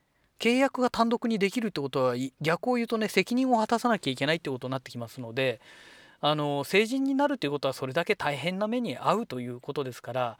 契約が単独にできるってことは逆を言うとね責任を果たさなきゃいけないってことになってきますのであの成人になるということはそれだけ大変な目に遭うということですから